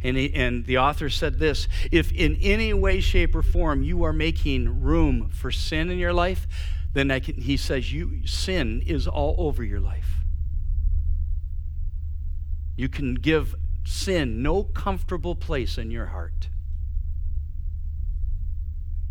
And, he, and the author said this if in any way, shape, or form you are making room for sin in your life, then I can, he says, you sin is all over your life. You can give sin no comfortable place in your heart